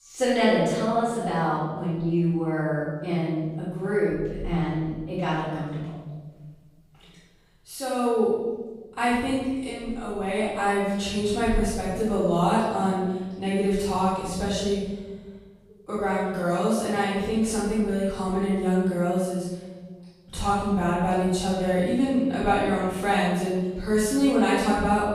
so, Netta, tell us about when you were in a group and it got uncomfortable. So, I think in a way, I've changed my perspective a lot on negative talk, especially around girls. And I think something really common in young girls is talking bad about each other, even about your own friends. And personally, when I talk about